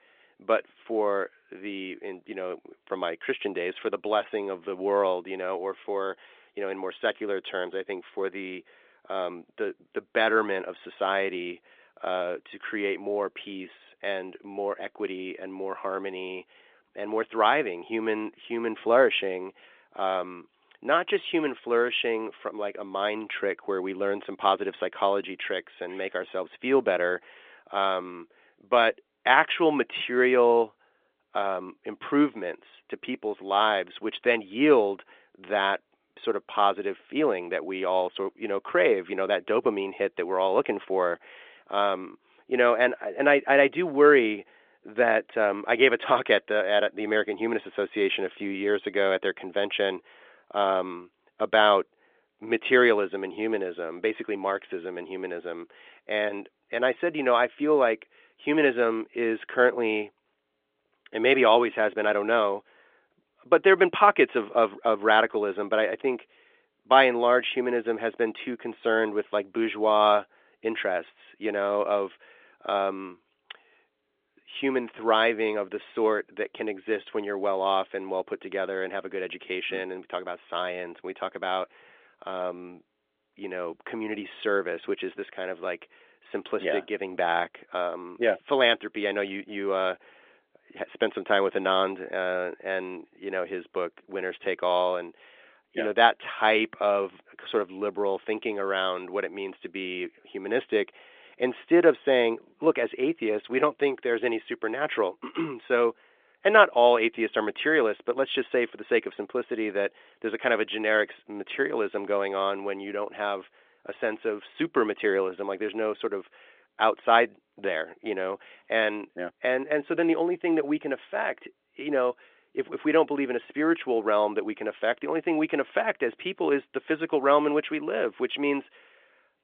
but for the in, you know from my Christian days for the blessing of the world, you know, or for you know in more secular terms, I think for the um, the the betterment of society uh, to create more peace and more equity and more harmony. And we're thriving human human flourishing, um, not just human flourishing from like a mind trick where we learn some positive psychology tricks and make ourselves feel better, um, but actual material um, improvements to people's lives, which then yield that sort of positive feeling that we all sort you know crave you know that dopamine hit that we're all looking for, um, you know and and I and I do worry. That um, I gave a talk at the at the American Humanist Association a few years ago at their convention um, about materialism and humanism, basically Marxism and humanism, and and I said, you know, I feel like humanism is currently, and maybe always has been, I don't know, but there have been pockets of of, of radicalism, but I, I think by and large, humanism has been too concerned with like bourgeois interests, you know, of. Um, Human thriving of the sort that can exist when you're well off and well put together and have a good education. And we talk about science, we talk about, um, you know, community service, which is this kind of like simplistic yeah. giving back, um, yeah. philanthropy. I know you, you, uh, spent some time with Anand, uh, and you know, his book Winners Take All, and you yeah. know, that type of sort of liberal thinking around what it means to be humanistic instead of saying look as atheists we don't think there's any supernatural So, and not all atheists are materialists but let's just say for the sake of simplicity that there's a kind of a generic materialism going on when you don't have a sense of super materialism like there's no sort of outside there you know and yeah. and and so then the only thing that we can affect you know if if we don't believe in a spiritual realm that we can affect the only thing we can affect as people is the physical realm in which we live which means